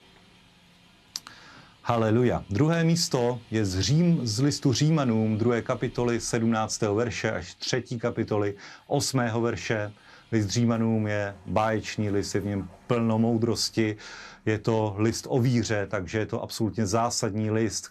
Haleluja. Druhé místo je z, Řím, z listu Římanům, druhé kapitoly 17. verše až třetí kapitoly 8. verše. List Římanům je báječný list, je v něm plno moudrosti. Je to list o víře, takže je to absolutně zásadní list,